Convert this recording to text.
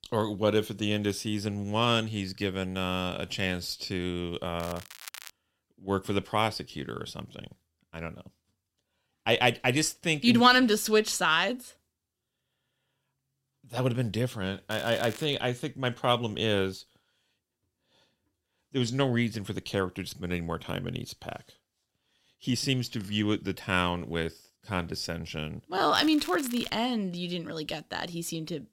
or what if at the end of season one he's given uh, a chance to uh Work for the prosecutor or something. I don't know. I I, I just think you'd in, want him to switch sides. That would have been different. I, I I think I think my problem is there was no reason for the character to spend any more time in East Pack. He seems to view it, the town with condescension. Well, I mean, towards the end, you didn't really get that. He seemed to